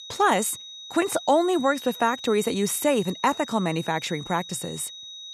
Plus, Quince only works with factories that use safe and ethical manufacturing practices.